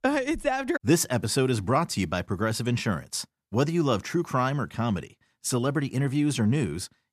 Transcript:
Uh, it's after this episode is brought to you by Progressive Insurance. Whether you love true crime or comedy, celebrity interviews or news,